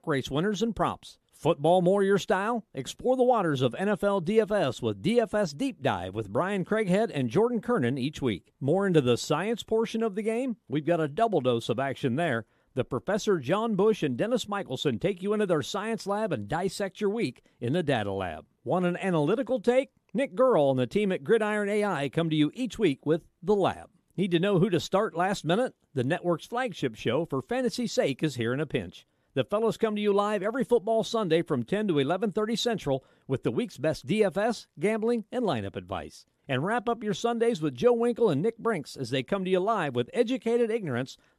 race winners and props. Football More Your style? Explore the waters of NFL DFS with DFS Deep Dive with Brian Craighead and Jordan Kernan each week. More into the science portion of the game? We've got a double dose of action there. The Professor John Bush and Dennis Michelson take you into their science lab and dissect your week in the data lab. Want an analytical take? Nick Gurl and the team at Gridiron AI come to you each week with the lab. Need to know who to start last minute? The network's flagship show for fantasy's sake is here in a pinch the fellows come to you live every football sunday from 10 to 11.30 central with the week's best dfs gambling and lineup advice and wrap up your sundays with joe winkle and nick brinks as they come to you live with educated ignorance